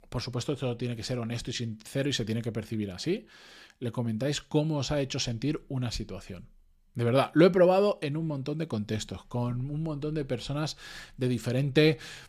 Por supuesto, esto tiene que ser honesto y sincero y se tiene que percibir así. Le comentáis cómo os ha hecho sentir una situación. De verdad, lo he probado en un montón de contextos, con un montón de personas de diferente.